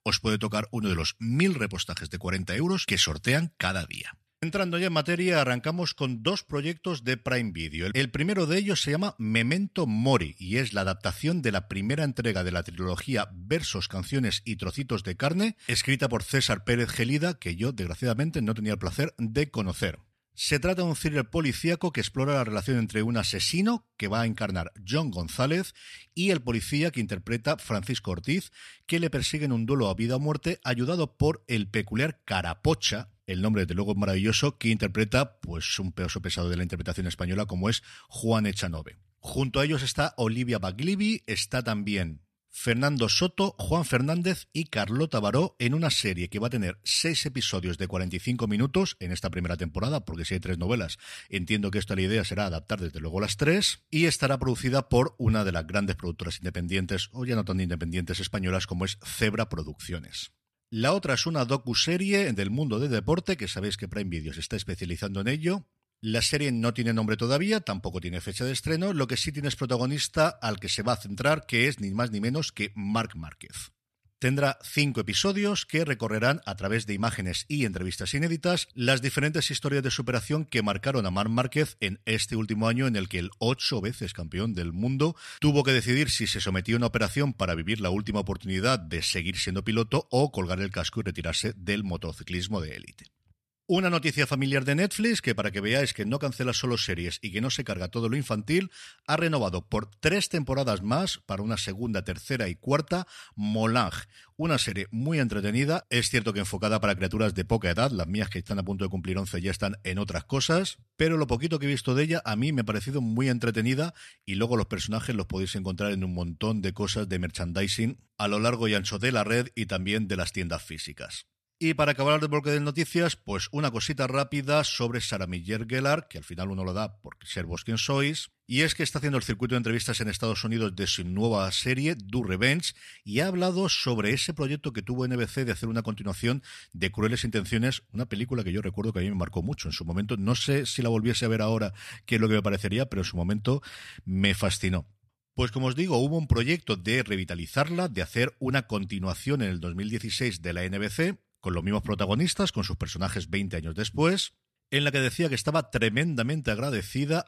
os puede tocar uno de los mil repostajes de 40 euros que sortean cada día. Entrando ya en materia, arrancamos con dos proyectos de Prime Video. El primero de ellos se llama Memento Mori y es la adaptación de la primera entrega de la trilogía Versos, Canciones y Trocitos de Carne, escrita por César Pérez Gelida, que yo, desgraciadamente, no tenía el placer de conocer. Se trata de un thriller policíaco que explora la relación entre un asesino que va a encarnar John González y el policía que interpreta Francisco Ortiz, que le persigue en un duelo a vida o muerte, ayudado por el peculiar Carapocha, el nombre de luego Maravilloso, que interpreta pues un peor pesado de la interpretación española como es Juan Echanove. Junto a ellos está Olivia Baglibi, está también Fernando Soto, Juan Fernández y Carlos Tabaró en una serie que va a tener seis episodios de 45 minutos en esta primera temporada, porque si hay tres novelas, entiendo que esta la idea será adaptar desde luego las tres y estará producida por una de las grandes productoras independientes o ya no tan independientes españolas como es Zebra Producciones. La otra es una docu serie del mundo de deporte, que sabéis que Prime Video se está especializando en ello. La serie no tiene nombre todavía, tampoco tiene fecha de estreno, lo que sí tiene es protagonista al que se va a centrar que es ni más ni menos que Mark Márquez. Tendrá cinco episodios que recorrerán a través de imágenes y entrevistas inéditas las diferentes historias de superación que marcaron a Mark Márquez en este último año en el que el ocho veces campeón del mundo tuvo que decidir si se sometió a una operación para vivir la última oportunidad de seguir siendo piloto o colgar el casco y retirarse del motociclismo de élite. Una noticia familiar de Netflix que para que veáis que no cancela solo series y que no se carga todo lo infantil ha renovado por tres temporadas más para una segunda, tercera y cuarta Molang. Una serie muy entretenida. Es cierto que enfocada para criaturas de poca edad. Las mías que están a punto de cumplir once ya están en otras cosas. Pero lo poquito que he visto de ella a mí me ha parecido muy entretenida y luego los personajes los podéis encontrar en un montón de cosas de merchandising a lo largo y ancho de la red y también de las tiendas físicas. Y para acabar el bloque de noticias, pues una cosita rápida sobre Sarah Miller Gellar, que al final uno lo da porque ser vos quien sois, y es que está haciendo el circuito de entrevistas en Estados Unidos de su nueva serie, Do Revenge, y ha hablado sobre ese proyecto que tuvo NBC de hacer una continuación de Crueles Intenciones, una película que yo recuerdo que a mí me marcó mucho en su momento. No sé si la volviese a ver ahora, qué es lo que me parecería, pero en su momento me fascinó. Pues como os digo, hubo un proyecto de revitalizarla, de hacer una continuación en el 2016 de la NBC, con los mismos protagonistas, con sus personajes 20 años después, en la que decía que estaba tremendamente agradecida